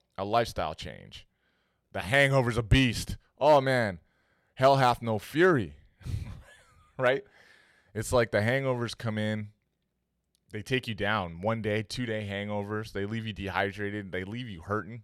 a lifestyle change. The hangover's a beast. Oh man, hell hath no fury. right? It's like the hangovers come in, they take you down one day, two day hangovers. They leave you dehydrated, they leave you hurting.